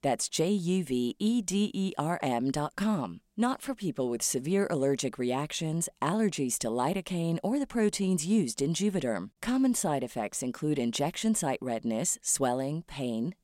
That's J U V E D E R M.com. Not for people with severe allergic reactions, allergies to lidocaine or the proteins used in Juvederm. Common side effects include injection site redness, swelling, pain,